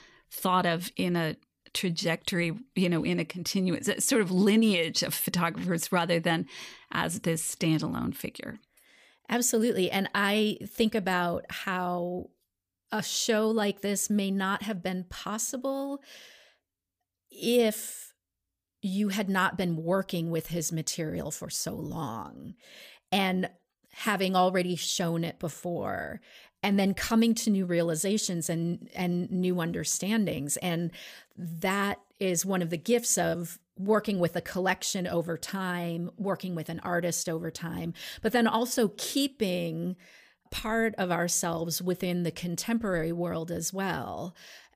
thought of in a Trajectory, you know, in a continuous sort of lineage of photographers rather than as this standalone figure. Absolutely. And I think about how a show like this may not have been possible if you had not been working with his material for so long and having already shown it before and then coming to new realizations and, and new understandings and that is one of the gifts of working with a collection over time working with an artist over time but then also keeping part of ourselves within the contemporary world as well